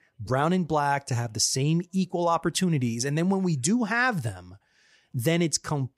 brown and black to have the same equal opportunities. And then when we do have them, then it's